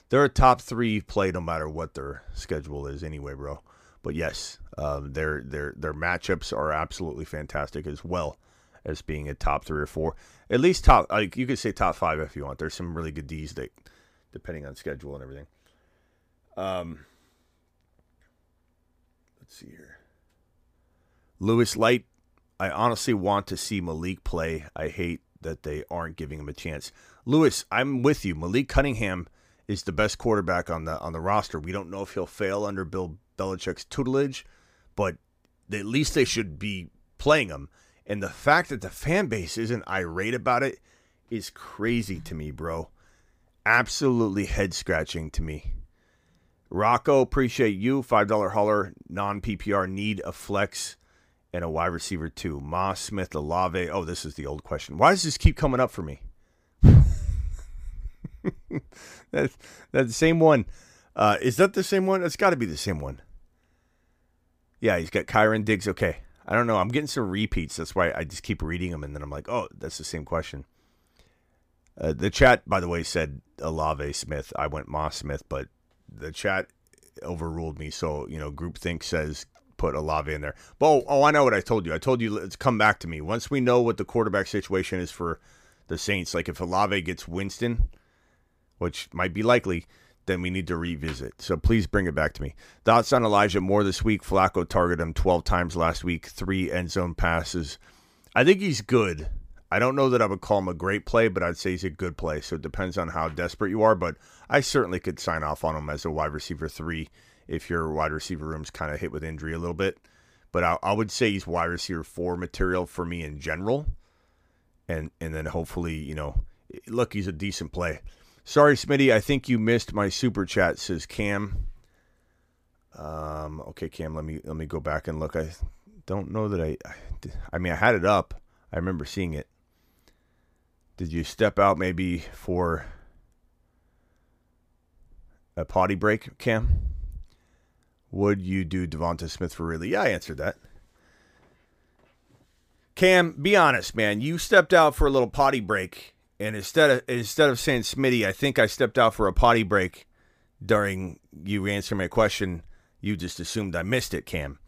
they're a top three play no matter what their schedule is anyway bro but yes uh, their their their matchups are absolutely fantastic as well as being a top three or four at least top like you could say top five if you want there's some really good d's that depending on schedule and everything um, let's see here lewis light I honestly want to see Malik play. I hate that they aren't giving him a chance. Lewis, I'm with you. Malik Cunningham is the best quarterback on the on the roster. We don't know if he'll fail under Bill Belichick's tutelage, but at least they should be playing him. And the fact that the fan base isn't irate about it is crazy to me, bro. Absolutely head scratching to me. Rocco, appreciate you. Five dollar holler, non PPR need a flex. And a wide receiver, too. Ma Smith, Alave. Oh, this is the old question. Why does this keep coming up for me? that's, that's the same one. Uh, is that the same one? It's got to be the same one. Yeah, he's got Kyron Diggs. Okay. I don't know. I'm getting some repeats. That's why I just keep reading them. And then I'm like, oh, that's the same question. Uh, the chat, by the way, said Alave Smith. I went Ma Smith. But the chat overruled me. So, you know, groupthink says... Put Olave in there, but oh, oh, I know what I told you. I told you let's come back to me once we know what the quarterback situation is for the Saints. Like if Alave gets Winston, which might be likely, then we need to revisit. So please bring it back to me. Thoughts on Elijah? Moore this week. Flacco targeted him twelve times last week. Three end zone passes. I think he's good. I don't know that I would call him a great play, but I'd say he's a good play. So it depends on how desperate you are, but I certainly could sign off on him as a wide receiver three. If your wide receiver rooms kind of hit with injury a little bit, but I, I would say he's wide receiver four material for me in general, and and then hopefully you know, look he's a decent play. Sorry, Smitty, I think you missed my super chat. Says Cam. Um, okay, Cam, let me let me go back and look. I don't know that I, I, I mean, I had it up. I remember seeing it. Did you step out maybe for a potty break, Cam? Would you do Devonta Smith for really? Yeah, I answered that. Cam, be honest, man. You stepped out for a little potty break, and instead of instead of saying Smitty, I think I stepped out for a potty break during you answering my question. You just assumed I missed it, Cam.